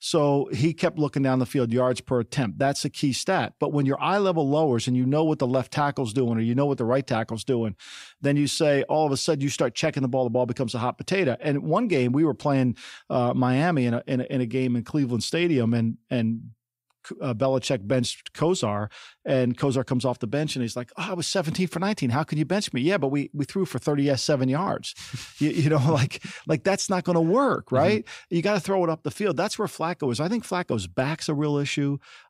So he kept looking down the field yards per attempt. That's a key stat. But when your eye level lowers and you know what the left tackle's doing or you know what the right tackle's doing, then you say all of a sudden you start checking the ball, the ball becomes a hot potato. And one game we were playing uh Miami in a in a, in a game in Cleveland Stadium and and uh, Belichick benched Kosar, and Kosar comes off the bench, and he's like, oh, "I was 17 for 19. How can you bench me? Yeah, but we we threw for 30, yes, seven yards. you, you know, like like that's not going to work, right? Mm-hmm. You got to throw it up the field. That's where Flacco is. I think Flacco's back's a real issue.